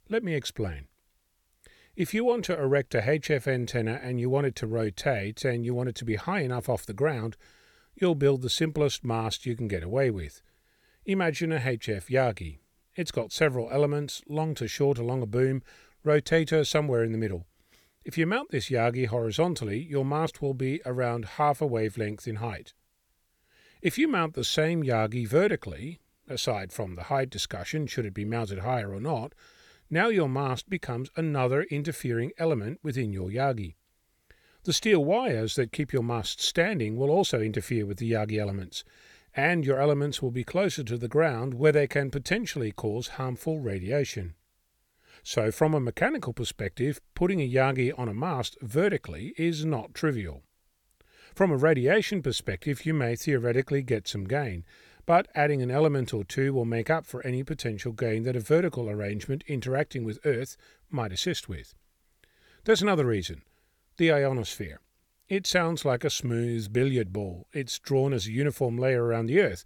Let me explain. If you want to erect a HF antenna and you want it to rotate and you want it to be high enough off the ground, you'll build the simplest mast you can get away with. Imagine a HF Yagi. It's got several elements long to short along a boom, rotator somewhere in the middle. If you mount this Yagi horizontally, your mast will be around half a wavelength in height. If you mount the same Yagi vertically, Aside from the height discussion, should it be mounted higher or not, now your mast becomes another interfering element within your Yagi. The steel wires that keep your mast standing will also interfere with the Yagi elements, and your elements will be closer to the ground where they can potentially cause harmful radiation. So, from a mechanical perspective, putting a Yagi on a mast vertically is not trivial. From a radiation perspective, you may theoretically get some gain, but adding an element or two will make up for any potential gain that a vertical arrangement interacting with Earth might assist with. There's another reason, the ionosphere. It sounds like a smooth billiard ball. It's drawn as a uniform layer around the Earth,